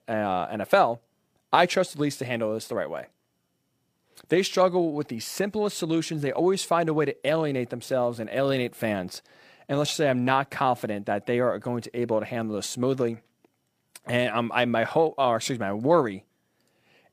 and uh, NFL, I trust at least to handle this the right way. They struggle with the simplest solutions. They always find a way to alienate themselves and alienate fans. And let's just say I'm not confident that they are going to be able to handle this smoothly. And um, I, my hope or uh, excuse me, my worry